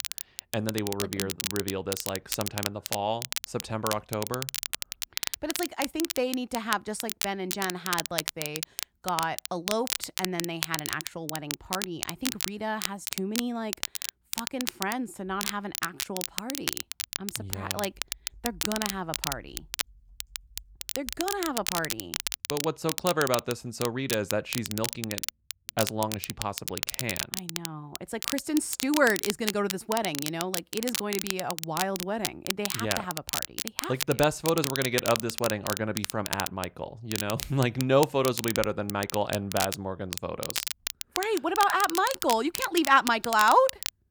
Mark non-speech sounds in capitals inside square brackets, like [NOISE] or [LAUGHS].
And then they will revere, okay. reveal this, like, sometime in the fall, September, October. But it's like, I think they need to have, just like Ben and Jen had, like, they... Got eloped and then they had an actual wedding party. I think Rita has too many like fucking friends to not have an actual party. I'm surprised. Yeah. Like they're gonna have a party. They're gonna have a party. But what's so clever about this and so Rita is that she's milking it. As long as she possibly can. I know. It's like Kristen Stewart is going to go to this wedding, you know? Like, it is going to be a wild wedding. They have yeah. to have a party. They have Like, to. the best photos we're going to get of this wedding are going to be from at Michael, you know? [LAUGHS] like, no photos will be better than Michael and Vaz Morgan's photos. Right. What about at Michael? You can't leave at Michael out.